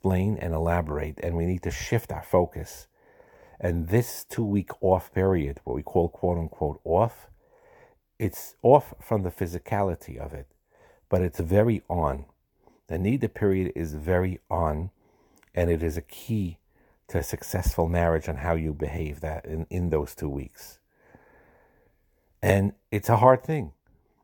and elaborate. And we need to shift our focus. And this two-week off period, what we call "quote unquote" off, it's off from the physicality of it, but it's very on. The need the period is very on, and it is a key. To a successful marriage and how you behave that in, in those two weeks. And it's a hard thing.